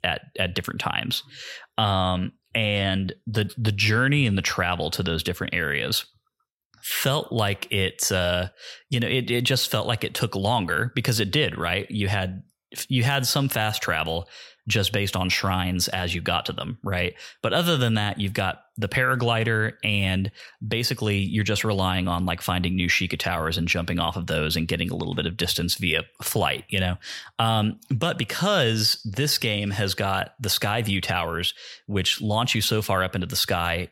at, at different times. Um, and the the journey and the travel to those different areas felt like it's, uh, you know, it, it just felt like it took longer because it did, right? You had... You had some fast travel just based on shrines as you got to them, right? But other than that, you've got the paraglider, and basically you're just relying on like finding new Sheikah towers and jumping off of those and getting a little bit of distance via flight, you know. Um, but because this game has got the Skyview towers, which launch you so far up into the sky,